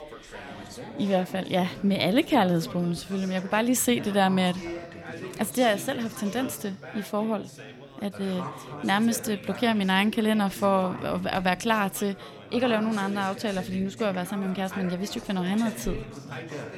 I hvert fald, ja, med alle kærlighedsbrugene selvfølgelig. Men jeg kunne bare lige se det der med, at altså det har jeg selv haft tendens til i forhold, at øh, nærmest øh, blokere min egen kalender for at, at være klar til, ikke at lave nogen andre aftaler, fordi nu skulle jeg være sammen med min kæreste, men jeg vidste jo ikke, hvor han havde tid. Nej.